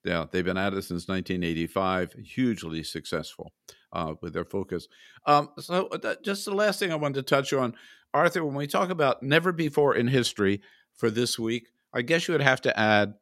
Yeah, they've been at it since 1985, hugely successful uh, with their focus. Um, so, th- just the last thing I wanted to touch on, Arthur, when we talk about never before in history for this week, I guess you would have to add,